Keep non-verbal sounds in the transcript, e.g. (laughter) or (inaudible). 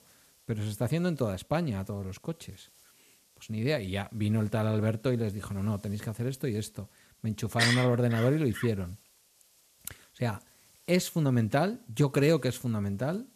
pero se está haciendo en toda España a todos los coches pues ni idea y ya vino el tal Alberto y les dijo no no tenéis que hacer esto y esto me enchufaron al (laughs) ordenador y lo hicieron o sea, es fundamental, yo creo que es fundamental